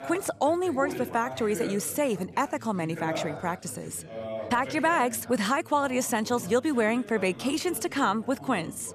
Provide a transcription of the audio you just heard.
Quince only works with factories that use safe and ethical manufacturing practices. Pack your bags with high-quality essentials you'll be wearing for vacations to come with Quince.